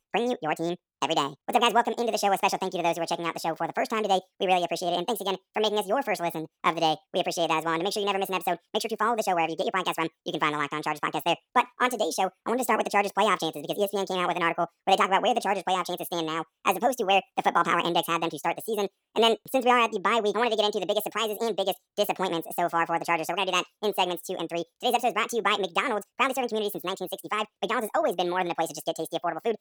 bringing you your team every day. What's up, guys? Welcome into the show. A special thank you to those who are checking out the show for the first time today. We really appreciate it, and thanks again for making us your first listen of the day. We appreciate that as well. And to make sure you never miss an episode, make sure to follow the show wherever you get your podcast from. You can find the Lockdown Chargers Podcast there. But on today's show. I wanted to start with the Chargers playoff chances because ESPN came out with an article where they talk about where the Chargers playoff chances stand now, as opposed to where the Football Power Index had them to start the season. And then, since we are at the bye week, I wanted to get into the biggest surprises and biggest disappointments so far for the Chargers. So, we're going to do that in segments two and three. Today's episode is brought to you by McDonald's, proudly serving communities since 1965. McDonald's has always been more than a place to just get tasty, affordable food.